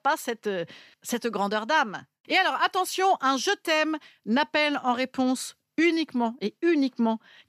pas cette, cette grandeur d'âme. Et alors, attention, un ⁇ Je t'aime ⁇ n'appelle en réponse uniquement et uniquement